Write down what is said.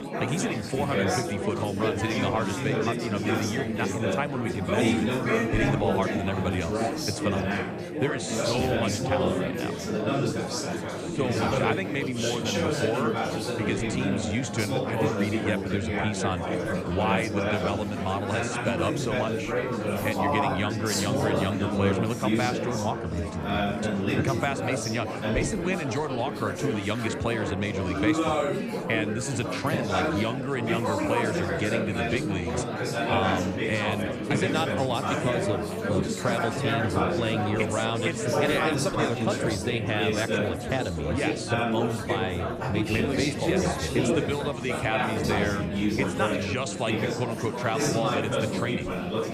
like he's hitting 450 foot home runs hitting the hardest ba- hard, you know in a year not in a time when we can measure it hitting the ball harder than everybody else it's phenomenal there is so yeah. much talent right now so much I think maybe more than before because teams used to and I didn't read it yet, but there's a piece on why the development model has sped up so much and you're getting younger and younger and younger players. I mean, look how fast Jordan Walker made it to the big leagues. Look how fast Mason Young. Mason Wynn and Jordan Walker are two of the youngest players in major league baseball. And this is a trend. Like younger and younger players are getting to the big leagues. Um, and is think, it not a lot because of of travel teams and playing year it's, round? It's, and, yeah. and in some of the other countries, they have actual academies yes. that are owned by major, major league, league baseball teams. Yes. teams. Yeah. It's the buildup of the academies there. It's not just like the quote unquote travel ball, but it's the training.